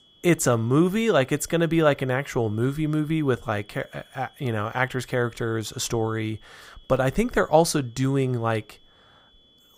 it's a movie, like it's going to be like an actual movie. Movie with like, you know, actors, characters, a story. But I think they're also doing like,